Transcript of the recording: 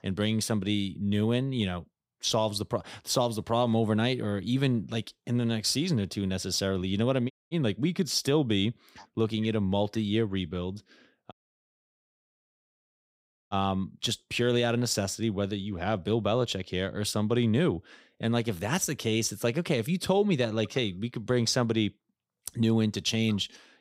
and bringing somebody new in, you know, solves the pro- solves the problem overnight, or even like in the next season or two necessarily. You know what I mean? Like we could still be looking at a multi year rebuild. Um, just purely out of necessity whether you have bill belichick here or somebody new and like if that's the case it's like okay if you told me that like hey we could bring somebody new in to change